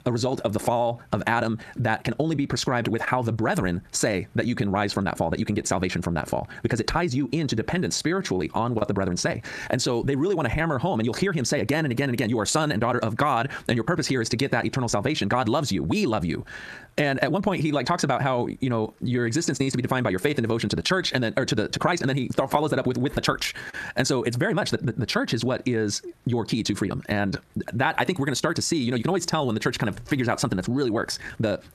a result of the fall of Adam, that can only be prescribed with how the brethren say that you can rise from that fall, that you can get salvation from that fall, because it ties you into dependence spiritually on what the brethren say. And so they really want to hammer home and you'll hear him say again and again and again you are son and daughter of God and your purpose here is to get that eternal salvation God loves you we love you. And at one point he like talks about how you know your existence needs to be defined by your faith and devotion to the church and then or to the to Christ and then he th- follows that up with with the church. And so it's very much that the, the church is what is your key to freedom and that I think we're going to start to see. You know, you can always tell when the church kind of figures out something that really works. The